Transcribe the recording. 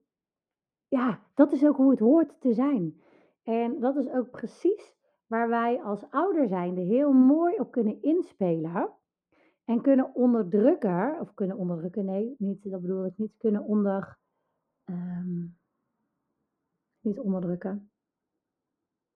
ja, dat is ook hoe het hoort te zijn. En dat is ook precies waar wij als ouder zijnde heel mooi op kunnen inspelen. En kunnen onderdrukken. Of kunnen onderdrukken? Nee, niet, dat bedoel ik niet. Kunnen onder... Um, niet onderdrukken.